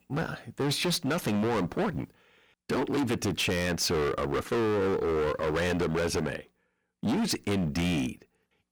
well, there's just nothing more important. Don't leave it to chance or a referral or a random resume. Use Indeed.